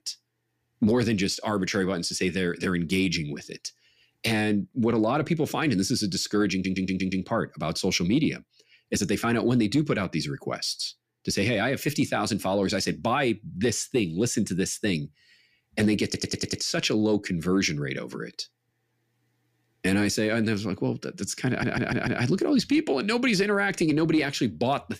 more than just arbitrary buttons to say they're, they're engaging with it and what a lot of people find and this is a discouraging part about social media is that they find out when they do put out these requests to say, hey, I have 50,000 followers. I say, buy this thing, listen to this thing. And they get such a low conversion rate over it. And I say, and I was like, well, that, that's kind of, I look at all these people and nobody's interacting and nobody actually bought the